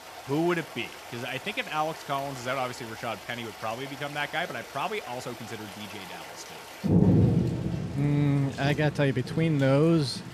who would it be? Because I think if Alex Collins is out, obviously Rashad Penny would probably become that guy, but I'd probably also consider DJ Dallas too. Mm, I got to tell you, between those,